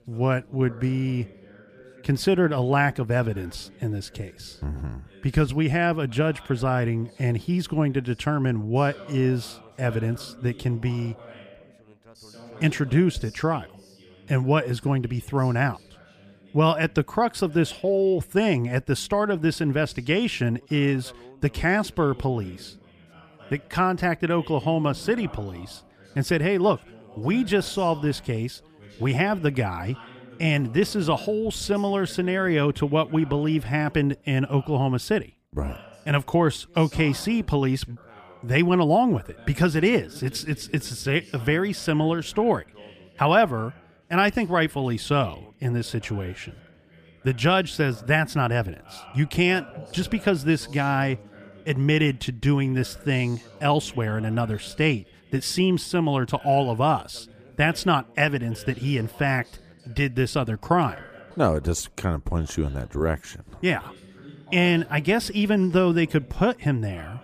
what would be considered a lack of evidence in this case. Mm-hmm. Because we have a judge presiding and he's going to determine what is evidence that can be. Introduced at trial, and what is going to be thrown out? Well, at the crux of this whole thing, at the start of this investigation, is the Casper police that contacted Oklahoma City police and said, Hey, look, we just solved this case. We have the guy, and this is a whole similar scenario to what we believe happened in Oklahoma City. Right. And of course, OKC police they went along with it because it is it's it's it's a, a very similar story however and i think rightfully so in this situation the judge says that's not evidence you can't just because this guy admitted to doing this thing elsewhere in another state that seems similar to all of us that's not evidence that he in fact did this other crime no it just kind of points you in that direction yeah and I guess even though they could put him there